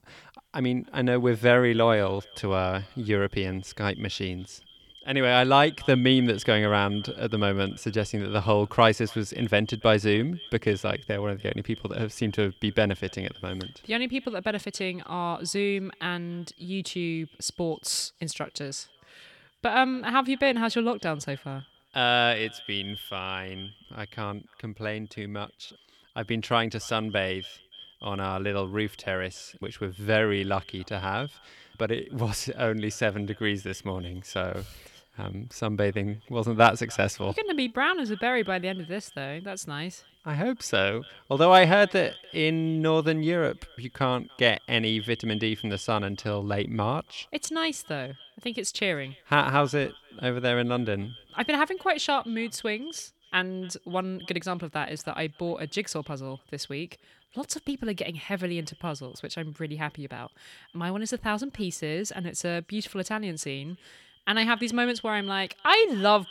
i mean i know we're very loyal to our european skype machines anyway, i like the meme that's going around at the moment suggesting that the whole crisis was invented by zoom because like, they're one of the only people that have seemed to be benefiting at the moment. the only people that are benefiting are zoom and youtube sports instructors but um, how have you been how's your lockdown so far uh, it's been fine i can't complain too much i've been trying to sunbathe on our little roof terrace which we're very lucky to have but it was only seven degrees this morning so. Um, sunbathing wasn't that successful. You're going to be brown as a berry by the end of this, though. That's nice. I hope so. Although I heard that in Northern Europe, you can't get any vitamin D from the sun until late March. It's nice, though. I think it's cheering. How, how's it over there in London? I've been having quite sharp mood swings. And one good example of that is that I bought a jigsaw puzzle this week. Lots of people are getting heavily into puzzles, which I'm really happy about. My one is a thousand pieces, and it's a beautiful Italian scene. And I have these moments where I'm like, I love